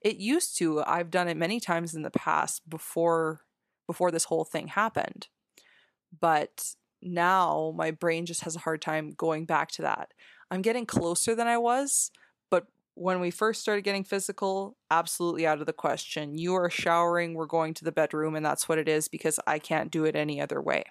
It used to, I've done it many times in the past before before this whole thing happened. But now my brain just has a hard time going back to that. I'm getting closer than I was, but when we first started getting physical, absolutely out of the question. You are showering, we're going to the bedroom and that's what it is because I can't do it any other way.